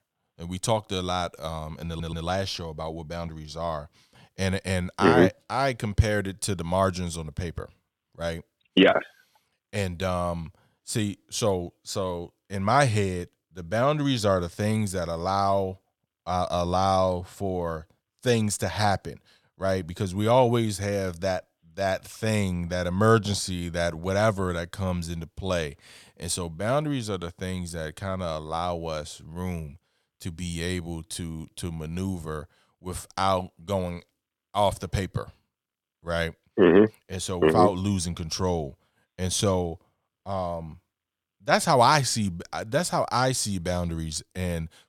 and we talked a lot um, in the last show about what boundaries are and, and mm-hmm. I, I compared it to the margins on the paper right yeah and um, see so so in my head the boundaries are the things that allow uh, allow for things to happen right because we always have that that thing that emergency that whatever that comes into play and so boundaries are the things that kind of allow us room to be able to to maneuver without going off the paper, right? Mm-hmm. And so without losing control. And so um, that's how I see that's how I see boundaries. And